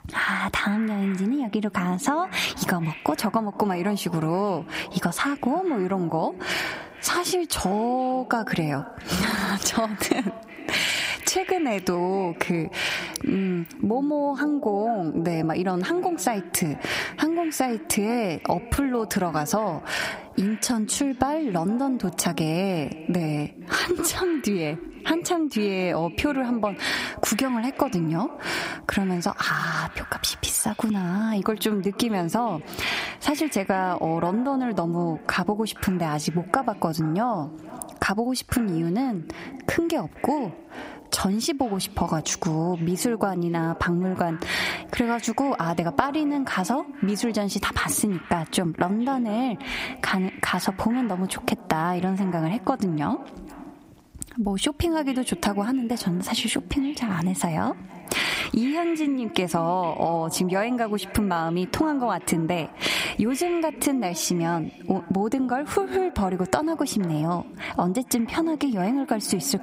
아, 다음 여행지는 여기로 가서 이거 먹고 저거 먹고 막 이런 식으로 이거 사고 뭐 이런 거. 사실, 저,가 그래요. 저는, 최근에도, 그, 음, 모 항공, 네, 막 이런 항공 사이트, 항공 사이트에 어플로 들어가서, 인천 출발, 런던 도착에, 네, 한창 뒤에, 한창 뒤에, 어, 표를 한번 구경을 했거든요. 그러면서, 아, 표값이 비싸구나, 이걸 좀 느끼면서, 사실 제가 어 런던을 너무 가보고 싶은데 아직 못 가봤거든요. 가보고 싶은 이유는 큰게 없고 전시 보고 싶어가지고 미술관이나 박물관 그래가지고 아 내가 파리는 가서 미술 전시 다 봤으니까 좀 런던을 가, 가서 보면 너무 좋겠다 이런 생각을 했거든요. 뭐 쇼핑하기도 좋다고 하는데 저는 사실 쇼핑을 잘안 해서요. 이현진님께서, 어, 지금 여행 가고 싶은 마음이 통한 것 같은데, 요즘 같은 날씨면 오, 모든 걸 훌훌 버리고 떠나고 싶네요. 언제쯤 편하게 여행을 갈수